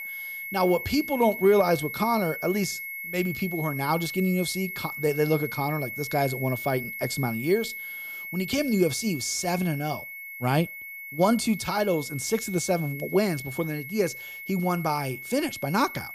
Now, what people don't realize with Conor, at least maybe people who are now just getting the UFC, they they look at Conor like this guy doesn't want to fight in X amount of years. When he came to the UFC, he was seven and zero, right? Won two titles and six of the seven wins before the Diaz. He won by finish, by